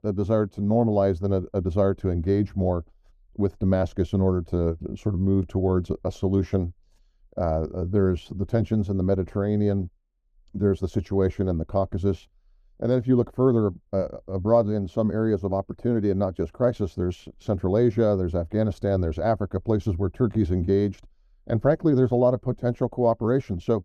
a desire to normalize then a, a desire to engage more with Damascus in order to sort of move towards a solution. Uh, there's the tensions in the Mediterranean, there's the situation in the Caucasus. And then if you look further uh, abroad in some areas of opportunity and not just crisis there's Central Asia, there's Afghanistan, there's Africa, places where Turkey's engaged. And frankly, there's a lot of potential cooperation. So,